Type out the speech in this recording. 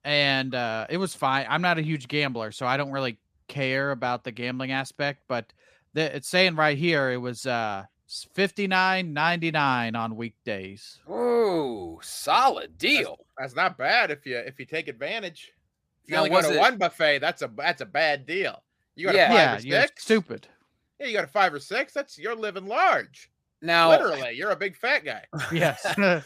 and uh it was fine. I'm not a huge gambler, so I don't really care about the gambling aspect. But the, it's saying right here it was uh, $59.99 on weekdays. Oh, solid deal. That's, that's not bad if you if you take advantage. If you only go to one buffet. That's a that's a bad deal. You got yeah. a five yeah, or six? You're Stupid. Yeah, you got a five or six. That's you're living large. Now literally, I, you're a big fat guy yes